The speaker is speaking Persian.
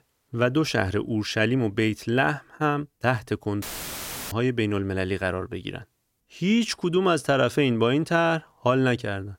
و دو شهر اورشلیم و بیت لحم هم تحت کنترل نیروهای بین المللی قرار بگیرن. هیچ کدوم از طرفین با این طرح حال نکردن.